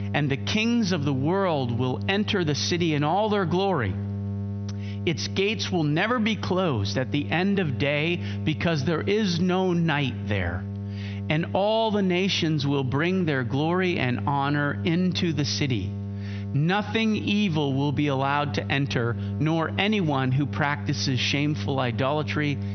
and the kings of the world will enter the city in all their glory. Its gates will never be closed at the end of day because there is no night there. And all the nations will bring their glory and honor into the city. Nothing evil will be allowed to enter, nor anyone who practices shameful idolatry